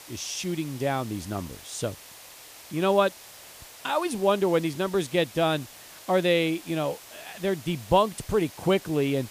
is shooting down these numbers. So, you know what? I always wonder when these numbers get done, are they you know they're debunked pretty quickly? And